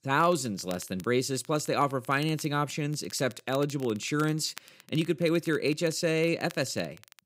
thousands less than braces, plus, they offer financing options, accept eligible insurance, and you could pay with your HSA, FSA.